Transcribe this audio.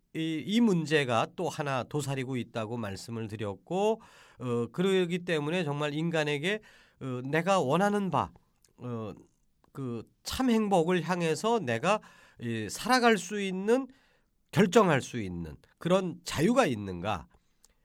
이 문제가 또 하나 도사리고 있다고 말씀을 드렸고 어 그러기 때문에 정말 인간에게 내가 원하는 바어그참 행복을 향해서 내가 살아갈 수 있는 결정할 수 있는 그런 자유가 있는가?